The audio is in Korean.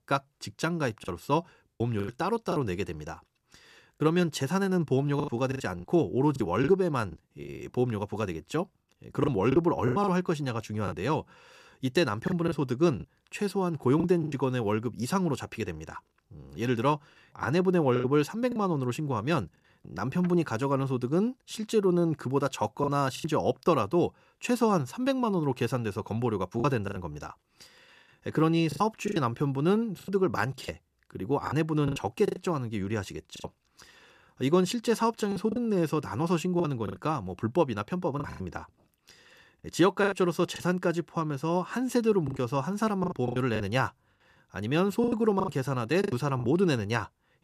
직장가입자로서 보험료를 따로따로 내게 됩니다. 그러면 재산에는 보험료가 부과되지 않고 오로지 월급에만 보험료가 부과되겠죠. 그럼 월급을 얼마로 할 것이냐가 중요한데요. 이때 남편분의 소득은 최소한 고용된 직원의 월급 이상으로 잡히게 됩니다. 예를 들어 아내분의 월급을 300만 원으로 신고하면 남편분이 가져가는 소득은 실제로는 그보다 적거나 심지어 없더라도 최소한 300만 원으로 계산돼서 건보료가 부과된다는 겁니다. 그러니 사업주의 남편분은 소득을 많게 그리고 아내분은 적게 책정하는 게 유리하시겠죠. 이건 실제 사업장의 소득 내에서 나눠서 신고하는 거니까 뭐 불법이나 편법은 아닙니다. 지역가입자로서 재산까지 포함해서 한 세대로 묶여서 한 사람만 보험료를 내느냐? 아니면 소득으로만 계산하되 두 사람 모두 내느냐?